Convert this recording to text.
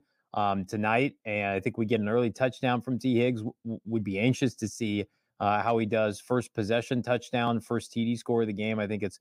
um, tonight, and I think we get an early touchdown from T. Higgs. We'd be anxious to see uh, how he does. First possession touchdown, first TD score of the game. I think it's.